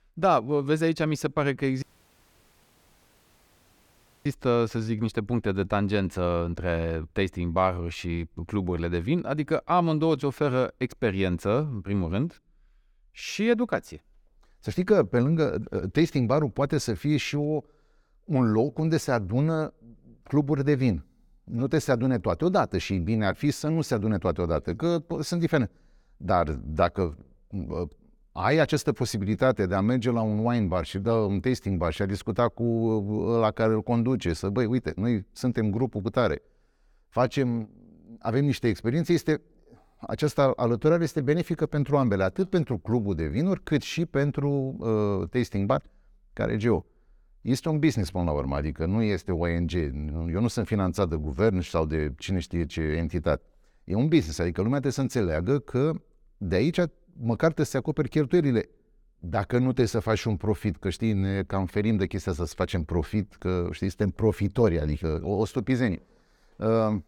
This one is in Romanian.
Da, vezi aici, mi se pare că există, să zic, niște puncte de tangență între tasting bar și cluburile de vin, adică amândouă îți oferă experiență, în primul rând, și educație. Să știi că, pe lângă, tasting bar poate să fie și o, un loc unde se adună cluburi de vin. Nu te se adune toate odată și bine ar fi să nu se adune toate odată, că sunt diferite. Dar dacă ai această posibilitate de a merge la un wine bar și da un tasting bar și a discuta cu la care îl conduce, să băi, uite, noi suntem grupul cu tare, facem, avem niște experiențe, este, această alăturare este benefică pentru ambele, atât pentru clubul de vinuri, cât și pentru uh, tasting bar, care e geo. Este un business până la urmă, adică nu este o ONG, eu nu sunt finanțat de guvern sau de cine știe ce entitate. E un business, adică lumea trebuie să înțeleagă că de aici măcar să se acoperi cheltuielile, dacă nu te să faci un profit, că știi, ne cam ferim de chestia să facem profit, că știi, suntem profitori, adică o, o stupizenie.